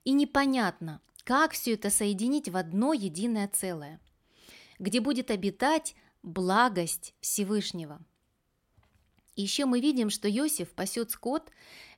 и непонятно, как все это соединить в одно единое целое где будет обитать благость Всевышнего. И еще мы видим, что Иосиф пасет скот